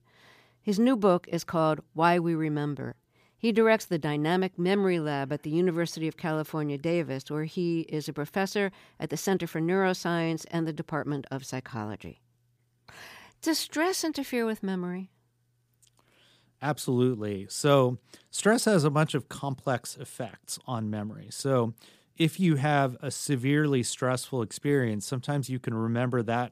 His new book is called Why We Remember. He directs the Dynamic Memory Lab at the University of California, Davis, where he is a professor at the Center for Neuroscience and the Department of Psychology. Does stress interfere with memory? Absolutely. So, stress has a bunch of complex effects on memory. So, if you have a severely stressful experience, sometimes you can remember that